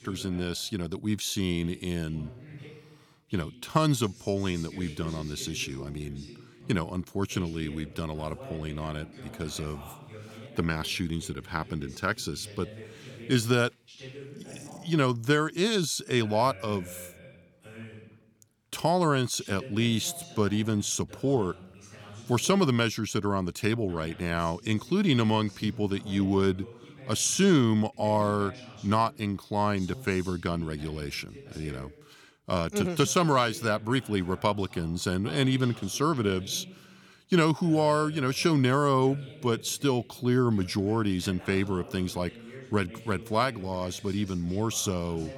in this you know that we've seen in you know tons of polling that we've done on this issue i mean you know unfortunately we've done a lot of polling on it because of the mass shootings that have happened in texas but is that you know there is a lot of Tolerance at least, but even support for some of the measures that are on the table right now, including among people that you would assume are not inclined to favor gun regulation. you know uh, to, mm-hmm. to summarize that briefly, Republicans and and even conservatives, you know who are, you know, show narrow but still clear majorities in favor of things like red red flag laws, but even more so